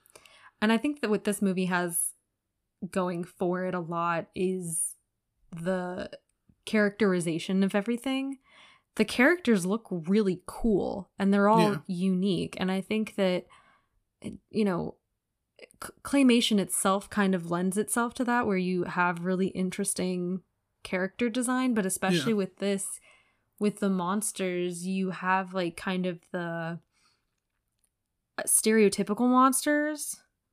And I think that what this movie has going for it a lot is the characterization of everything. The characters look really cool and they're all yeah. unique and I think that you know claymation itself kind of lends itself to that where you have really interesting character design but especially yeah. with this with the monsters you have like kind of the stereotypical monsters